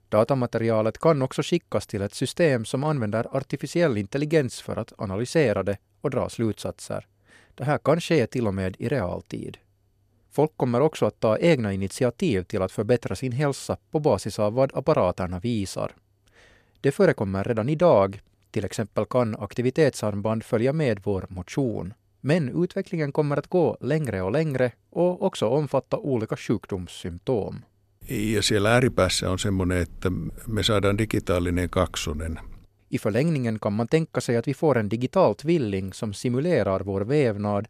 Datamaterialet kan också skickas till ett system som använder artificiell intelligens för att analysera det och dra slutsatser. Det här kan ske till och med i realtid. Folk kommer också att ta egna initiativ till att förbättra sin hälsa på basis av vad apparaterna visar. Det förekommer redan idag, till exempel kan aktivitetsarmband följa med vår motion. Men utvecklingen kommer att gå längre och längre och också omfatta olika sjukdomssymptom. I förlängningen kan man tänka sig att vi får en digital tvilling som simulerar vår vävnad